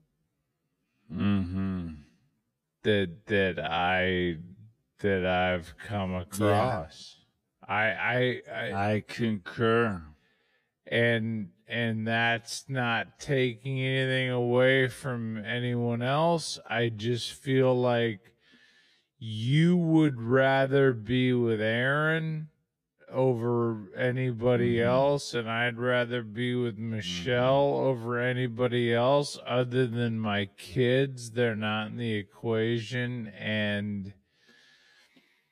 mm-hmm. that that I that I've come across. Yeah. I, I, I I concur. And and that's not taking anything away from anyone else. I just feel like you would rather be with Aaron. Over anybody mm-hmm. else, and I'd rather be with Michelle mm-hmm. over anybody else. Other than my kids, they're not in the equation, and